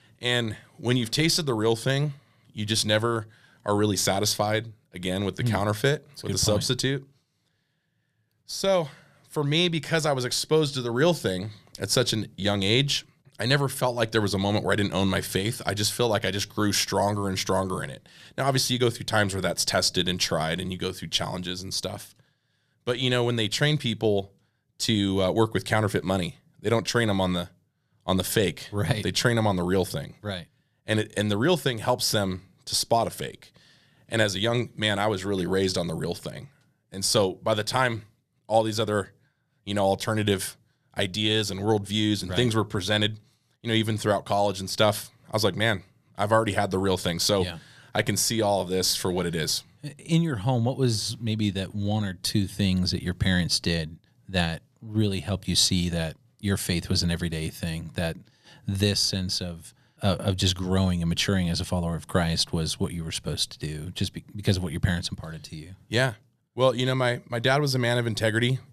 And when you've tasted the real thing, you just never are really satisfied again with the mm. counterfeit, that's with the point. substitute. So, for me because I was exposed to the real thing at such a young age, I never felt like there was a moment where I didn't own my faith. I just felt like I just grew stronger and stronger in it. Now, obviously you go through times where that's tested and tried and you go through challenges and stuff. But you know, when they train people to uh, work with counterfeit money, they don't train them on the, on the fake, right. They train them on the real thing. Right. And it, and the real thing helps them to spot a fake. And as a young man, I was really raised on the real thing. And so by the time all these other, you know, alternative ideas and worldviews and right. things were presented you know even throughout college and stuff i was like man i've already had the real thing so yeah. i can see all of this for what it is in your home what was maybe that one or two things that your parents did that really helped you see that your faith was an everyday thing that this sense of, of, of just growing and maturing as a follower of christ was what you were supposed to do just be, because of what your parents imparted to you yeah well you know my, my dad was a man of integrity